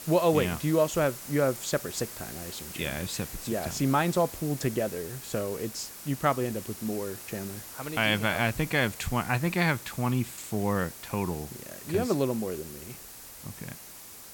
Well, oh wait, you know, do you also have you have separate sick time? I assume. Chandler. Yeah, I have separate. separate yeah, time. see, mine's all pooled together, so it's you probably end up with more, Chandler. How many? Do I you have, have, I think I have twenty. I think I have twenty four total. Yeah, you have a little more than me. Okay,